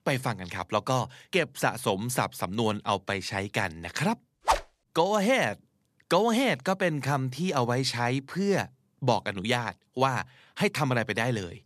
ไปฟังกันครับแล้วก็เก็บสะสมสับสำนวนเอาไปใช้กันนะครับ go ahead Go ahead ก็เป็นคำที่เอาไว้ใช้เพื่อบอกอนุญาตว่าให้ทำอะไรไปได้เลย